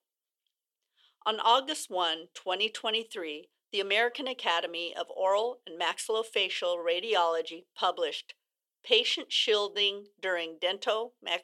On August 1, 2023, the American Academy of Oral and Maxillofacial Radiology published Patient Shielding During Dental